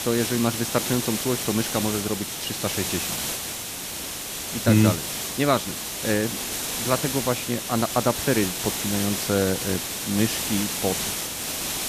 to jeżeli masz wystarczającą czułość, to myszka może zrobić 360. I tak hmm. dalej. Nieważne. Dlatego właśnie adaptery podpinające myszki pod